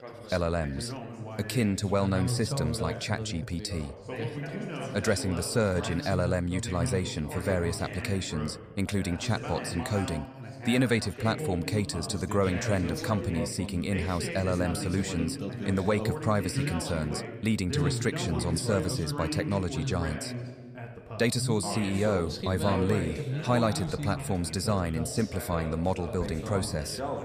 LLMs, akin to well known systems like ChatGPT. Addressing the surge in LLM utilization for various applications, including chatbots and coding, the innovative platform caters to the growing trend of companies seeking in house LLM solutions in the wake of privacy concerns leading to restrictions on services by technology giants. DataSource CEO, Ivan Lee, highlighted the platform's design in simplifying the model building process